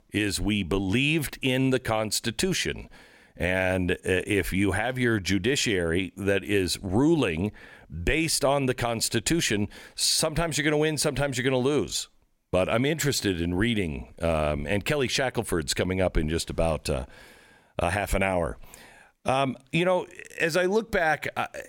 is we believed in the Constitution. And if you have your judiciary that is ruling based on the Constitution, sometimes you're going to win, sometimes you're going to lose. But I'm interested in reading. Um, and Kelly Shackelford's coming up in just about uh, a half an hour. Um, you know, as I look back,